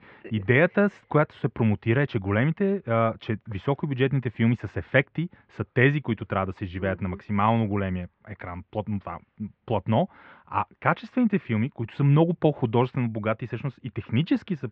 Идеята, която се промотира, е, че големите, че че високобюджетните филми с ефекти са тези, които трябва да се живеят на максимално големия екран, плотно, плотно, а качествените филми, които са много по-художествено богати, всъщност и технически са